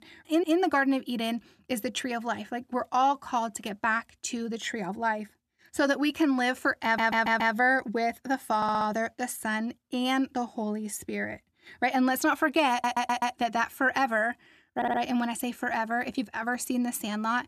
In, in the Garden of Eden is the Tree of Life. Like we're all called to get back to the Tree of Life so that we can live forever with the Father, the Son, and the Holy Spirit, right? And let's not forget that that forever. Right, and when I say forever, if you've ever seen The Sandlot,